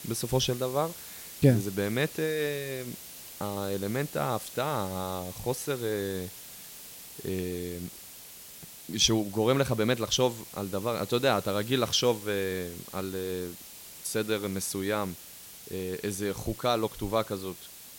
בסופו של דבר, כן, זה באמת uh, האלמנט ההפתעה, החוסר... Uh, uh, שהוא גורם לך באמת לחשוב על דבר, אתה יודע, אתה רגיל לחשוב uh, על uh, סדר מסוים, uh, איזה חוקה לא כתובה כזאת,